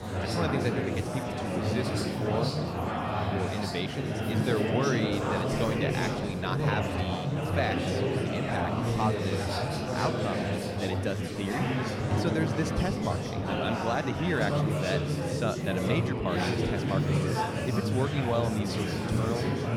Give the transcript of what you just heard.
That's one of the things I think that gets people to resist reforms. Or innovations, is there worried that it's going to actually not have the effects or the impact, the positive uh, outcome that it does in theory? And so there's this test marketing, and I'm I'm glad to hear actually that that a major party is test marketing this. If it's working well in these sort of internal